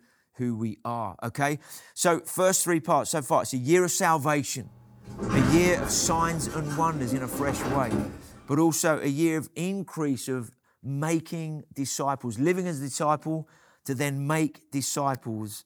Who we are. Okay. So, first three parts so far it's a year of salvation, a year of signs and wonders in a fresh way, but also a year of increase of making disciples, living as a disciple to then make disciples